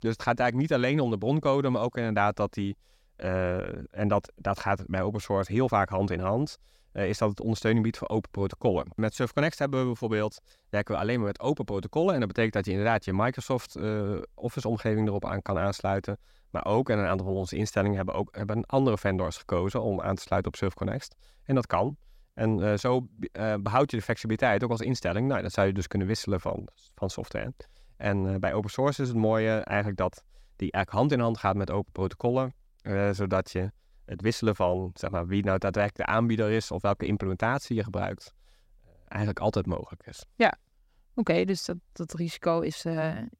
dus het gaat eigenlijk niet alleen om de broncode, maar ook inderdaad dat die. Uh, en dat, dat gaat bij open source heel vaak hand in hand. Uh, is dat het ondersteuning biedt voor open protocollen. Met SurfConnect hebben we bijvoorbeeld... werken we alleen maar met open protocollen en dat betekent dat je... inderdaad je Microsoft uh, Office omgeving... erop aan kan aansluiten. Maar ook... en een aantal van onze instellingen hebben ook... Hebben andere vendors gekozen om aan te sluiten op SurfConnect. En dat kan. En uh, zo... Uh, behoud je de flexibiliteit ook als... instelling. Nou, dat zou je dus kunnen wisselen van... van software. En uh, bij open source... is het mooie eigenlijk dat... die eigenlijk hand in hand gaat met open protocollen. Uh, zodat je... Het wisselen van zeg maar, wie nou daadwerkelijk de aanbieder is of welke implementatie je gebruikt, eigenlijk altijd mogelijk is. Ja, oké, okay, dus dat, dat risico is, uh,